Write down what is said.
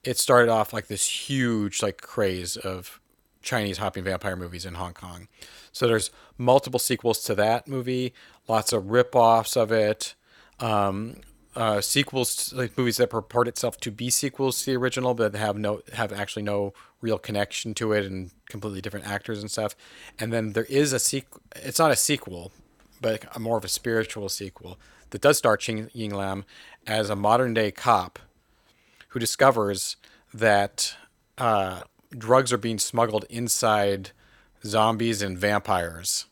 it started off like this huge like craze of Chinese hopping vampire movies in Hong Kong, so there's multiple sequels to that movie, lots of ripoffs of it, um, uh, sequels to, like movies that purport itself to be sequels to the original, but have no have actually no real connection to it and completely different actors and stuff. And then there is a sequel. It's not a sequel, but more of a spiritual sequel that does star Ching Ying Lam as a modern day cop who discovers that. Uh, Drugs are being smuggled inside zombies and vampires,